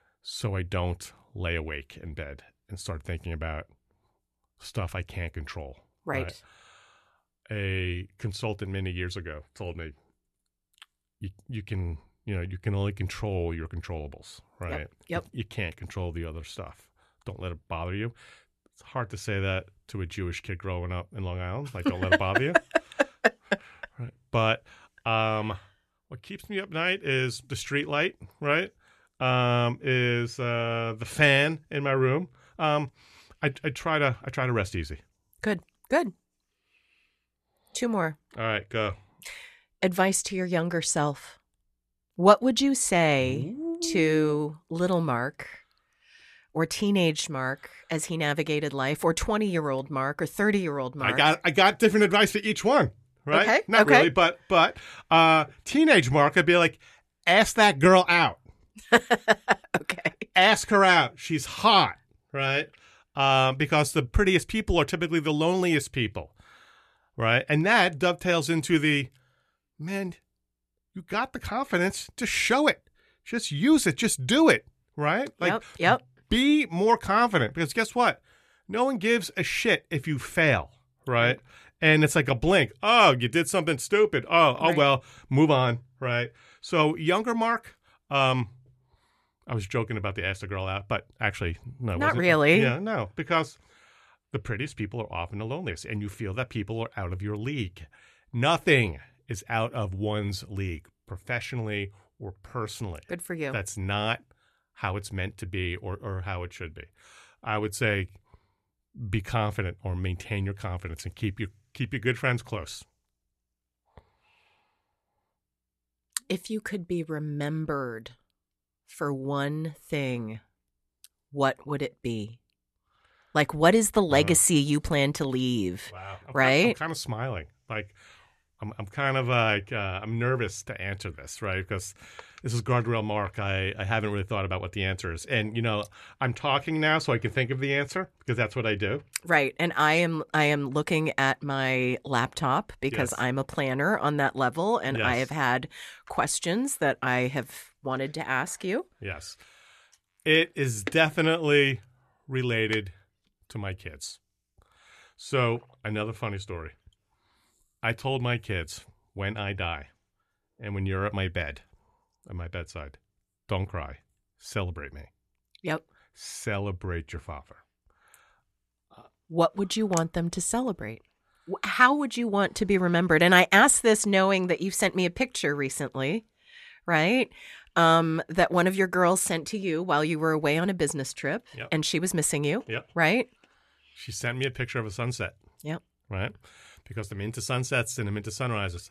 so i don't lay awake in bed and start thinking about stuff I can't control. Right. right? A consultant many years ago told me, you, you can you know, you can only control your controllables, right? Yep. yep. You can't control the other stuff. Don't let it bother you. It's hard to say that to a Jewish kid growing up in Long Island, like don't let it bother you. right. But um, what keeps me up at night is the street light, right? Um, is uh, the fan in my room? Um, I I try to I try to rest easy. Good, good. Two more. All right, go. Advice to your younger self: What would you say Ooh. to little Mark or teenage Mark as he navigated life, or twenty-year-old Mark or thirty-year-old Mark? I got I got different advice for each one. Right? Okay. Not okay. really, but but uh, teenage Mark, I'd be like, ask that girl out. okay ask her out she's hot right Um, uh, because the prettiest people are typically the loneliest people right and that dovetails into the man you got the confidence to show it just use it just do it right like yep, yep. be more confident because guess what no one gives a shit if you fail right and it's like a blink oh you did something stupid oh oh right. well move on right so younger mark um I was joking about the Ask the Girl out, but actually, no. Not was really. Yeah, no, because the prettiest people are often the loneliest, and you feel that people are out of your league. Nothing is out of one's league, professionally or personally. Good for you. That's not how it's meant to be or, or how it should be. I would say be confident or maintain your confidence and keep your, keep your good friends close. If you could be remembered. For one thing, what would it be like? What is the legacy uh, you plan to leave? Wow. I'm right? I'm kind of smiling. Like, I'm, I'm kind of like, uh, I'm nervous to answer this, right? Because this is guardrail, Mark. I, I haven't really thought about what the answer is. And you know, I'm talking now so I can think of the answer because that's what I do. Right. And I am, I am looking at my laptop because yes. I'm a planner on that level, and yes. I have had questions that I have. Wanted to ask you. Yes. It is definitely related to my kids. So, another funny story. I told my kids when I die and when you're at my bed, at my bedside, don't cry, celebrate me. Yep. Celebrate your father. What would you want them to celebrate? How would you want to be remembered? And I asked this knowing that you sent me a picture recently, right? Um, that one of your girls sent to you while you were away on a business trip yep. and she was missing you. Yep. Right? She sent me a picture of a sunset. Yep. Right? Because I'm into sunsets and I'm into sunrises.